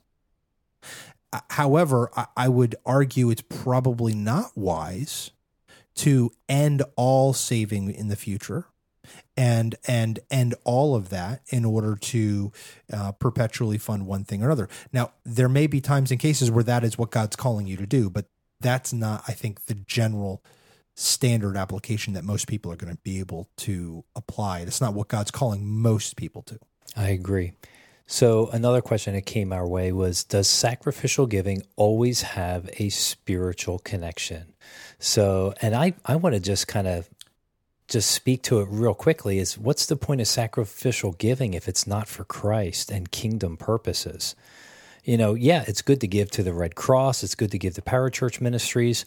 Uh, however, I, I would argue it's probably not wise to end all saving in the future. And, and and all of that in order to uh, perpetually fund one thing or another now there may be times and cases where that is what god's calling you to do but that's not i think the general standard application that most people are going to be able to apply That's not what god's calling most people to i agree so another question that came our way was does sacrificial giving always have a spiritual connection so and i, I want to just kind of just speak to it real quickly is what's the point of sacrificial giving if it's not for christ and kingdom purposes you know yeah it's good to give to the red cross it's good to give to parachurch ministries